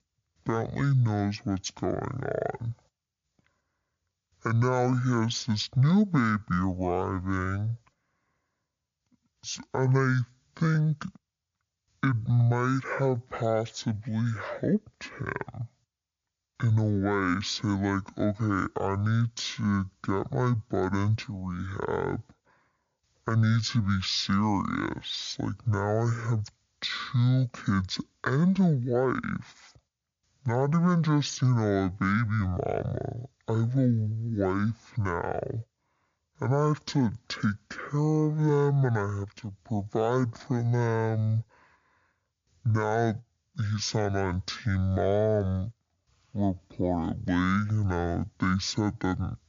Bentley knows what's going on. And now he has this new baby arriving. And I think it might have possibly helped him in a way say, like, okay, I need to get my butt into rehab. I need to be serious. Like, now I have two kids and a wife, not even just, you know, a baby mama. I have a wife now, and I have to take care of them and I have to provide for them. Now he's not on Team Mom, reportedly. You know, they said that